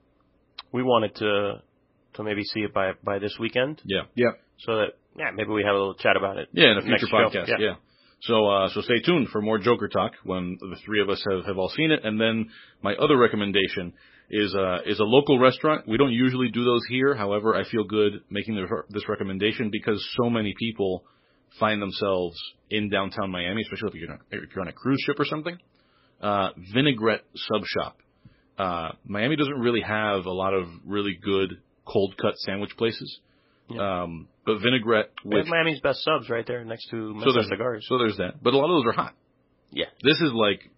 we wanted to to maybe see it by by this weekend yeah so yeah. that yeah maybe we have a little chat about it yeah in the a future podcast yeah. yeah so uh so stay tuned for more joker talk when the three of us have have all seen it and then my other recommendation is a is a local restaurant. We don't usually do those here. However, I feel good making the re- this recommendation because so many people find themselves in downtown Miami, especially if you're not, if you're on a cruise ship or something. Uh, Vinaigrette Sub Shop. Uh, Miami doesn't really have a lot of really good cold cut sandwich places, yeah. um, but Vinaigrette we have which, Miami's best subs right there next to Mesa so cigars. So there's that. But a lot of those are hot. Yeah, this is like